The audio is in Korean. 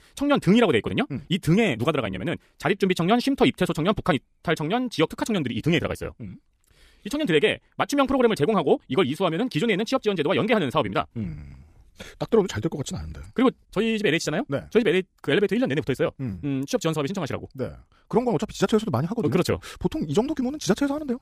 청년 등이라고 되어 있거든요. 음. 이 등에 누가 들어가 있냐면은 자립준비 청년, 쉼터 입퇴소 청년, 북한 이탈 청년, 지역 특화 청년들이 이 등에 들어가 있어요. 음. 이 청년들에게 맞춤형 프로그램을 제공하고 이걸 이수하면은 기존에 있는 취업지원제도와 연계하는 사업입니다. 음. 음. 딱 들어오도 잘될것 같지는 않은데. 그리고 저희 집에 LH잖아요. 네. 저희 집에 LH 그 엘리베이터 1년 내내 붙어 있어요. 음. 음 취업 지원 사업에 신청하시라고. 네 그런 건 어차피 지자체에서도 많이 하거든요. 어, 그렇죠. 보통 이 정도 규모는 지자체에서 하는데요.